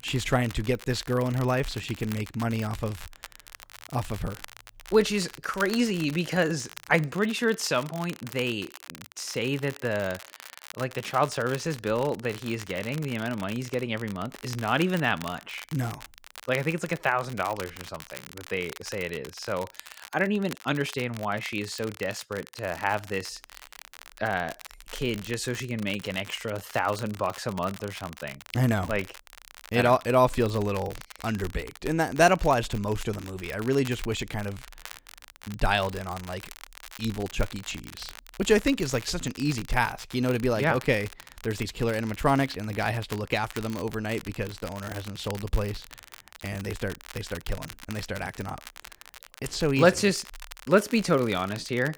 She's trying to get this girl in her life so she can make money off of off of her. Which is crazy because I'm pretty sure at some point they say that the like the child services bill that he is getting, the amount of money he's getting every month, is not even that much. No. Like I think it's like a thousand dollars or something that they say it is. So I don't even understand why she is so desperate to have this uh kid just so she can make an extra thousand bucks a month or something. I know. Like It all it all feels a little underbaked. And that that applies to most of the movie. I really just wish it kind of dialed in on like evil Chuck E. Cheese. Which I think is like such an easy task. You know, to be like, yeah. okay, there's these killer animatronics and the guy has to look after them overnight because the owner hasn't sold the place and they start they start killing and they start acting up. It's so easy. Let's just let's be totally honest here.